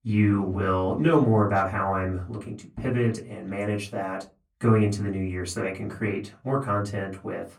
you will know more about how I'm looking to pivot and manage that going into the new year so that I can create more content with